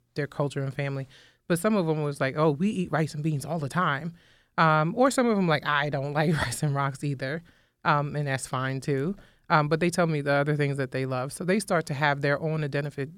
their culture and family. But some of them was like, oh, we eat rice and beans all the time. Um, or some of them, like, I don't like rice and rocks either. Um, and that's fine too. Um, but they tell me the other things that they love. So they start to have their own identif-